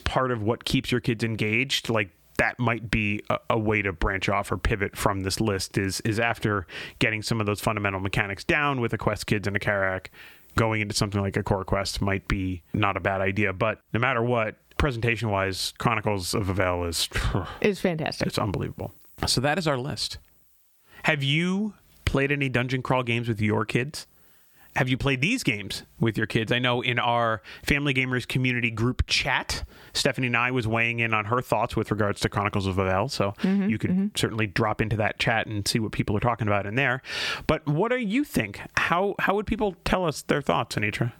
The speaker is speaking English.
part of what keeps your kids engaged, like that might be a, a way to branch off or pivot from this list is-, is after getting some of those fundamental mechanics down with a quest kids and a Karak, going into something like a core quest might be not a bad idea. But no matter what, presentation wise, Chronicles of Avell is is fantastic. It's unbelievable. So that is our list. Have you played any dungeon crawl games with your kids? Have you played these games with your kids? I know in our Family Gamers Community group chat, Stephanie and I was weighing in on her thoughts with regards to Chronicles of Val. So mm-hmm, you can mm-hmm. certainly drop into that chat and see what people are talking about in there. But what do you think? How how would people tell us their thoughts, Anitra?